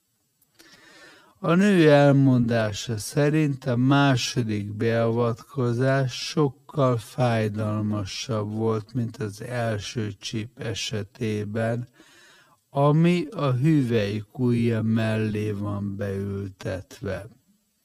A nő elmondása szerint a második beavatkozás sokkal fájdalmasabb volt, mint az első csip esetében, ami a hüvelyk ujja mellé van beültetve.